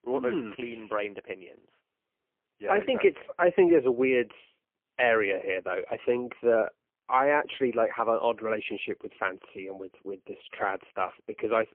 We want those clean-brained opinions. Yeah, I think exactly. it's I think there's a weird area here though. I think that I actually like have an odd relationship with fantasy and with with this trad stuff because I